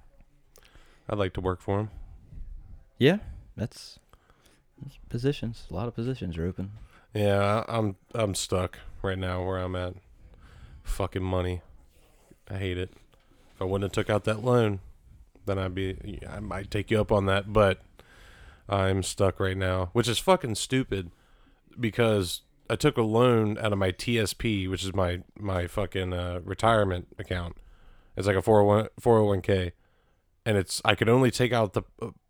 I'd like to work for him. Yeah. That's, that's positions. A lot of positions are open. Yeah, I'm I'm stuck right now where I'm at, fucking money. I hate it. If I wouldn't have took out that loan, then I'd be I might take you up on that. But I'm stuck right now, which is fucking stupid, because I took a loan out of my TSP, which is my my fucking uh, retirement account. It's like a four hundred one k, and it's I could only take out the